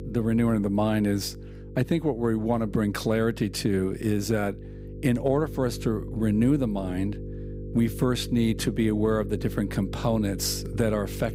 the renewing of the mind, is I think what we want to bring clarity to is that in order for us to renew the mind. We first need to be aware of the different components that are